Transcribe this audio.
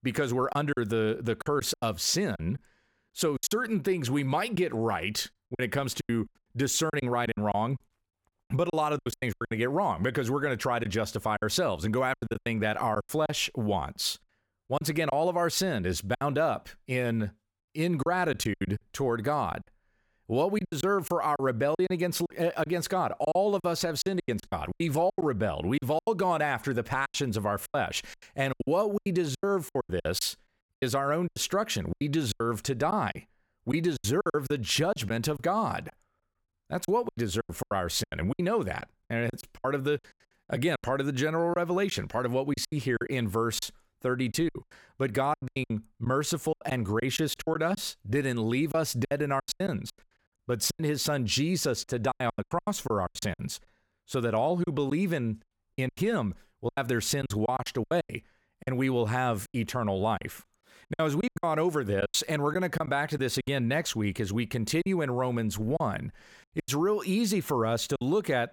because we're under the the curse of sin. So certain things we might get right, when it comes to discerning right and wrong but a lot of those things we're going to get wrong because we're going to try to justify ourselves and go after the thing that our flesh wants once again all of our sin is bound up in ingratitude toward god what we deserve for our rebellion against against god all of us have sinned against god we've all rebelled we've all gone after the passions of our flesh and what we deserve for this is our own destruction we deserve to die we deserve the judgment of God. That's what we deserve for our sin, and we know that. And it's part of the, again, part of the general revelation, part of what we see here in verse 32. But God, being merciful and gracious toward us, didn't leave us dead in our sins, but sent his son Jesus to die on the cross for our sins, so that all who believe in, in him will have their sins washed away, and we will have eternal life. Now, as we've gone over this, and we're going to come back to this again next week as we continue in Romans one, it's real easy for us to look at